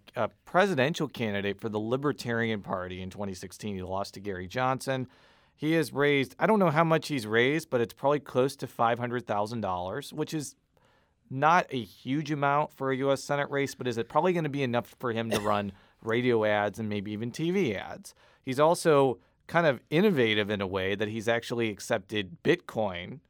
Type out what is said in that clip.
a presidential candidate for the Libertarian Party in 2016. He lost to Gary Johnson. He has raised, I don't know how much he's raised, but it's probably close to $500,000, which is not a huge amount for a U.S. Senate race, but is it probably going to be enough for him to run? Radio ads and maybe even TV ads. He's also kind of innovative in a way that he's actually accepted Bitcoin,